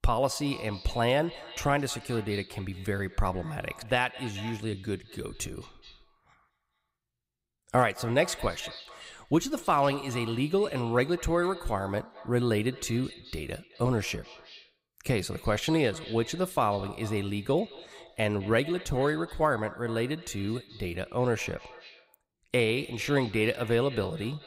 policy and plan, trying to secure the data can be very problematic. That is usually a good go to. All right, so next question Which of the following is a legal and regulatory requirement related to data ownership? Okay, so the question is Which of the following is a legal and regulatory requirement related to data ownership? A, ensuring data availability.